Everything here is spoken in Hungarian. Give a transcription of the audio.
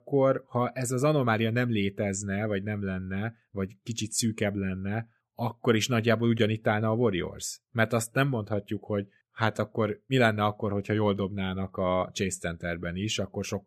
ha ez az anomália nem létezne, vagy nem lenne, vagy kicsit szűkebb lenne, akkor is nagyjából ugyanitt állna a Warriors. Mert azt nem mondhatjuk, hogy Hát akkor mi lenne akkor, hogyha jól dobnának a Chase Centerben is? Akkor